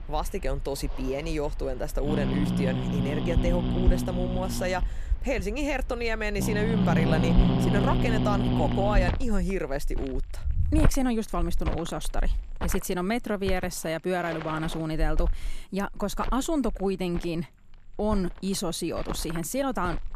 Vastike on tosi pieni johtuen tästä uuden yhtiön energiatehokkuudesta muun muassa. Ja Helsingin Herttoniemeen, niin siinä ympärillä, niin siinä rakennetaan koko ajan ihan hirveästi uutta. Niin, eikö on just valmistunut uusi ostari? Ja sitten siinä on metro vieressä ja pyöräilybaana suunniteltu. Ja koska asunto kuitenkin on iso sijoitus siihen, siellä on